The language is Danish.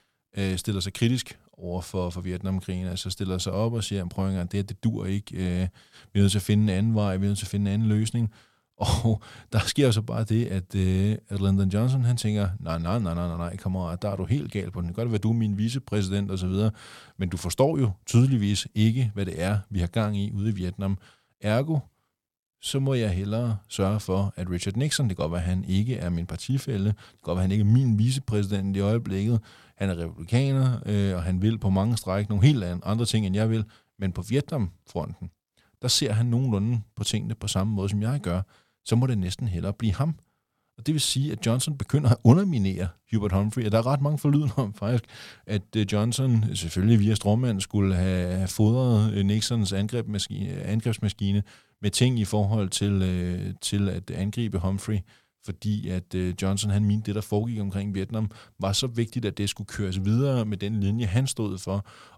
øh, stiller sig kritisk over for, for Vietnamkrigen, altså stiller sig op og siger, prøv at det her, det dur ikke, vi er nødt til at finde en anden vej, vi er nødt til at finde en anden løsning, og der sker så bare det, at, at Lyndon Johnson, han tænker, nej, nej, nej, nej, nej, kammerat, der er du helt gal på den, godt være du er min vicepræsident og så videre, men du forstår jo tydeligvis ikke, hvad det er, vi har gang i ude i Vietnam, ergo, så må jeg hellere sørge for, at Richard Nixon, det går godt være, at han ikke er min partifælde, det kan godt være, at han ikke er min vicepræsident i øjeblikket, han er republikaner, og han vil på mange stræk nogle helt andre ting end jeg vil, men på Vietnamfronten, der ser han nogenlunde på tingene på samme måde som jeg gør, så må det næsten hellere blive ham det vil sige, at Johnson begynder at underminere Hubert Humphrey, og der er ret mange forlydende om faktisk, at Johnson, selvfølgelig via stråmanden, skulle have fodret Nixons angrebsmaskine med ting i forhold til, til at angribe Humphrey, fordi at Johnson, han mente det, der foregik omkring Vietnam, var så vigtigt, at det skulle køres videre med den linje, han stod for,